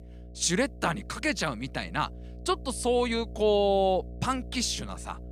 シュレッダーにかけちゃうみたいな、ちょっとそういうこう、パンキッシュなさ